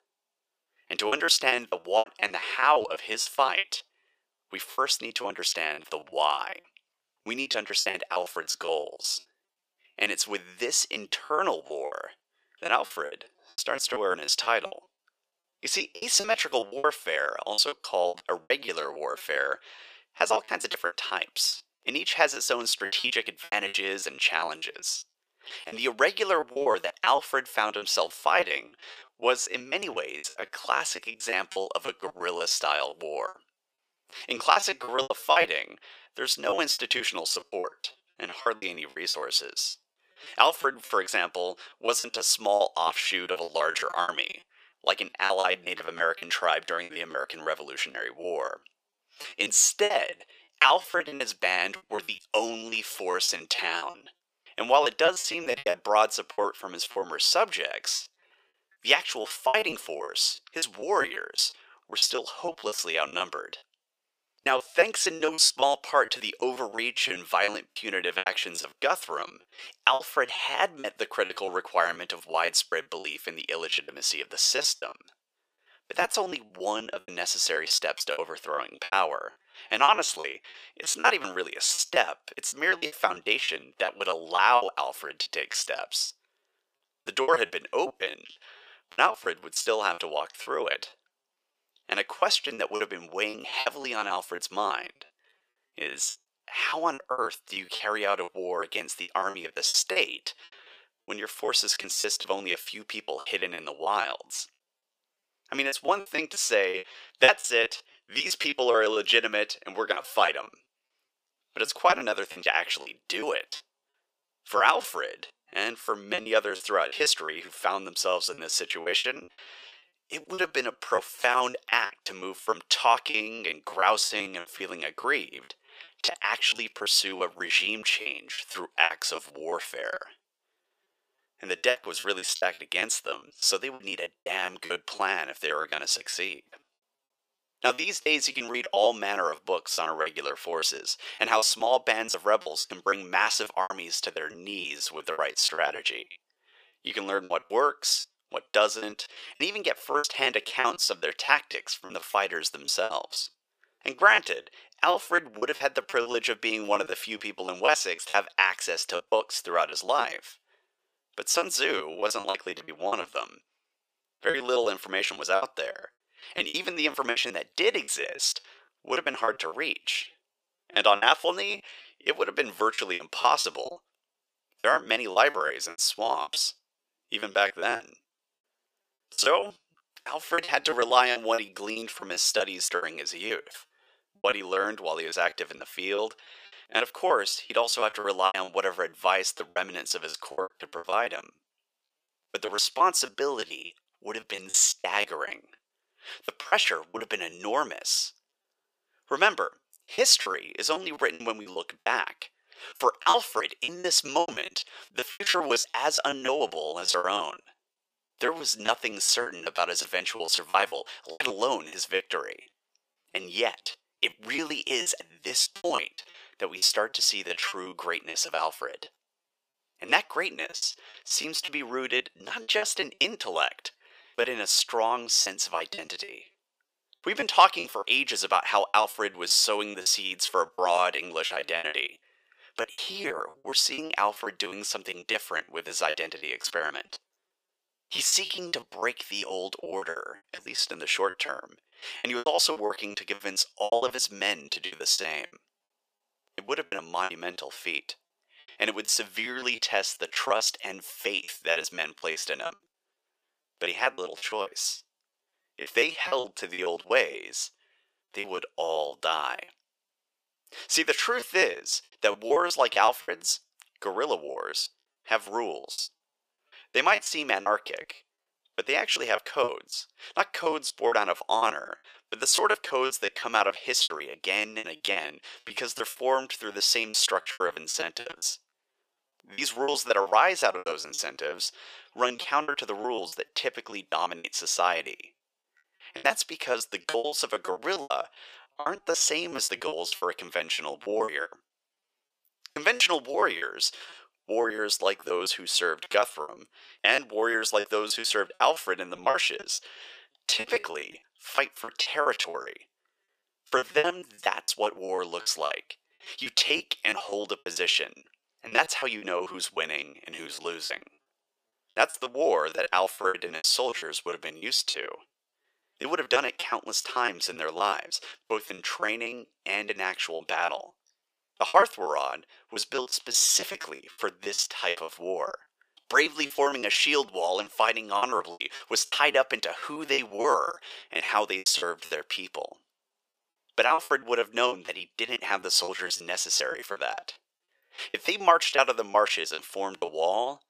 And to understand the what and the how of his fight, we first need to understand the why. We need to understand Alfred's goals. And it's with this internal war that Alfred. Starts to wear in his title. You see, asymmetrical warfare, also called irregular warfare, has all kinds of different types, and each has its own strategic advantages and challenges. And the irregular war that Alfred found himself fighting was, in many ways, a classic example of a guerrilla style war. In classic guerrilla fighting, there's no institutional support and hardly any resources. Alfred, for example, wasn't a small offshoot of a larger army, like an allied Native American tribe during the American Revolutionary War. Instead, Alfred and his band were the only force in town. And while it does seem that he had broad support from his former subjects, the actual fighting force, his warriors, were still hopelessly outnumbered. Now, thanks in no small part to the overreach and violent punitive actions of Guthrum, Alfred had met the critical requirement of widespread belief in the illegitimacy of the system. But that's only one of the necessary steps to overthrowing power. And honestly, it's not even really a step, it's merely a foundation that would allow Alfred to take steps. The door had been opened, but Alfred would still have to walk through it. And a question that would have been weighing heavily on Alfred's mind is how on earth do you carry out a war against the army of the state when your forces consist of only a few people hidden in the wilds? I mean, it's one thing to say, that's it, these people are illegitimate, and we're going to fight them. But it's quite another thing to actually do it. For Alfred, and for many others throughout history who found themselves in this situation, it would have been a profound act to move from talking and grousing and feeling aggrieved to actually pursue a regime change through acts of warfare. And the deck was really stacked against them, so they would need a damn good plan if they were going to succeed. Now, these days you can read all manner of books on irregular forces and how small bands of rebels can bring massive armies to their knees with the right strategy. You can learn what works. What doesn't, and even get first hand accounts of their tactics from the fighters themselves. And granted, Alfred would have had the privilege of being one of the few people in Wessex to have access to books throughout his life. But Sun Tzu wasn't likely to be one of them. Very little information was out there, and even the information that did exist would have been hard to reach. And on Athelney, it would have been virtually impossible. There aren't many libraries in swamps, even back then. So, Alfred had to rely on what he gleaned from his studies during his youth, what he learned while he was active in the field, and of course, he'd also have to rely on whatever advice the remnants of his court could provide him. But the responsibility would have been staggering. The pressure would have been enormous. Remember, history is only written when we look back. For Alfred, in this moment, the future was as unknowable as our own. There was nothing certain about his eventual survival, let alone his victory. And yet, it really is at this point that we start to see the true greatness of Alfred. And that greatness seems to be rooted not just in intellect, but in a strong sense of identity. We've been talking for ages about how Alfred was sowing the seeds for a broad English identity. But here, we're seeing Alfred doing something different with his identity experiment. He's seeking to break the old order, at least in the short term, and he was also working to convince all of his men to do the same. It would have been a monumental feat, and it would severely test the trust and faith that his men placed in him. But he had little choice. If they held to the old ways, they would all die. See, the truth is that wars like Alfred's, guerrilla wars, have rules they might seem anarchic but they actually have codes not codes born out of honor but the sort of codes that come out of history again and again because they're formed through the same structure of incentives these rules that arise out of those incentives run counter to the rules that typically dominate society and that's because the goals of a guerrilla aren't the same as the goals for a conventional warrior conventional warriors Warriors like those who served Guthrum, and warriors like those who served Alfred in the marshes, typically fight for territory. For them, that's what war looks like. You take and hold a position, and that's how you know who's winning and who's losing. That's the war that Alfred and his soldiers would have been used to. They would have done it countless times in their lives, both in training and in actual battle. The hearth we was built specifically for this type of war. Bravely forming a shield wall and fighting honorably was tied up into who they were and how they served their people. But Alfred would have known that he didn't have the soldiers necessary for that. If they marched out of the marshes and formed a wall,